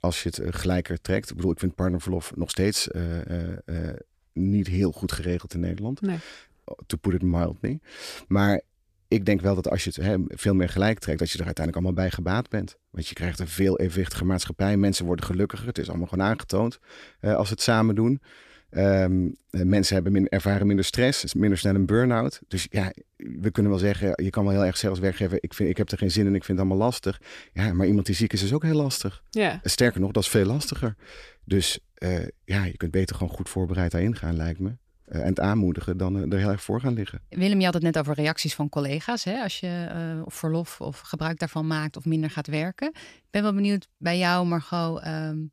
als je het gelijker trekt. Ik bedoel, ik vind partnerverlof nog steeds uh, uh, niet heel goed geregeld in Nederland. Nee. To put it mildly. Maar ik denk wel dat als je het hè, veel meer gelijk trekt, dat je er uiteindelijk allemaal bij gebaat bent. Want je krijgt een veel evenwichtiger maatschappij. Mensen worden gelukkiger. Het is allemaal gewoon aangetoond uh, als ze het samen doen. Um, mensen min, ervaren minder stress, minder snel een burn-out. Dus ja, we kunnen wel zeggen, je kan wel heel erg zelfs weggeven... Ik, vind, ik heb er geen zin in, ik vind het allemaal lastig. Ja, maar iemand die ziek is, is ook heel lastig. Yeah. Sterker nog, dat is veel lastiger. Dus uh, ja, je kunt beter gewoon goed voorbereid daarin gaan, lijkt me. Uh, en het aanmoedigen dan uh, er heel erg voor gaan liggen. Willem, je had het net over reacties van collega's... Hè? als je of uh, verlof of gebruik daarvan maakt of minder gaat werken. Ik ben wel benieuwd bij jou, Margot... Um,